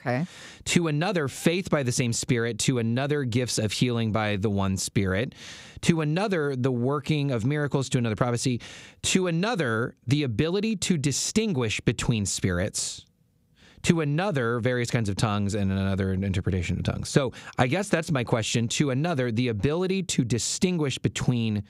to another, faith by the same Spirit, to another, gifts of healing by the one Spirit, to another, the working of miracles, to another, prophecy to another the ability to distinguish between spirits to another various kinds of tongues and another an interpretation of tongues so i guess that's my question to another the ability to distinguish between